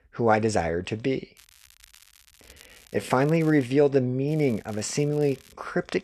who I desired to be. It finally revealed the meaning of a seemingly